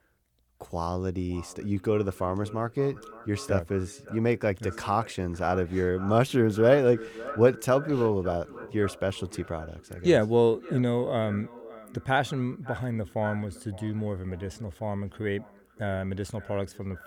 quality stuff you go to the farmers market your stuff is, you make like yes. decoctions out of your mushrooms, right? Like, what tell people about your specialty products, I guess. Yeah, well, you know, um, the passion behind the farm was to do more of a medicinal farm and create uh, medicinal products from the